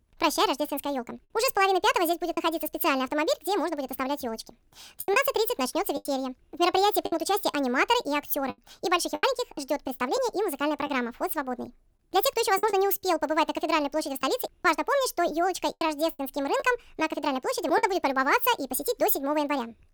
Прощай, рождественская елка. Уже с половины пятого здесь будет находиться специальный автомобиль, где можно будет оставлять елочки. В 17.30 начнется веселье. В мероприятии примут участие аниматоры и актеры. И больших и маленьких ждет представление и музыкальная программа «Вход свободный». Для тех, кто еще, возможно, не успел побывать на кафедральной площади в столице, важно помнить, что елочкой и рождественским рынком на кафедральной площади можно будет полюбоваться и посетить до 7 января.